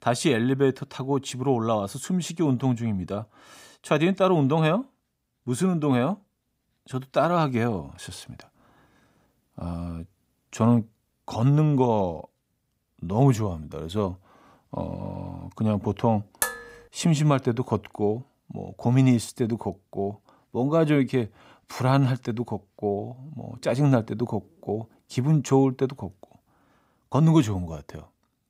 다시 엘리베이터 타고 집으로 올라와서 숨쉬기 운동 중입니다. 차디는 따로 운동해요? 무슨 운동해요? 저도 따라하게요, 썼습니다. 아, 어, 저는 걷는 거 너무 좋아합니다. 그래서 어 그냥 보통 심심할 때도 걷고, 뭐 고민이 있을 때도 걷고, 뭔가 좀 이렇게 불안할 때도 걷고, 뭐 짜증 날 때도 걷고, 기분 좋을 때도 걷고, 걷는 거 좋은 거 같아요.